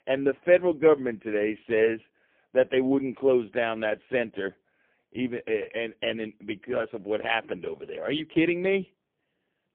And the federal government today says that they wouldn't close down that center even and, and in, because of what happened over there. Are you kidding me?